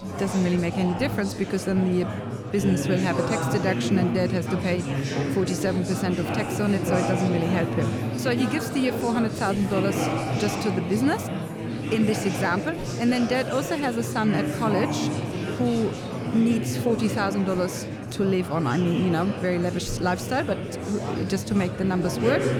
doesn't really make any difference because then the business will have a tax deduction and Dad has to pay 47% of tax on it. So it doesn't really help him. So he gives the $400,000 just to the business in this example and then dad also has a son at college who needs $40,000 to live on i mean you know very lavish lifestyle but just to make the numbers work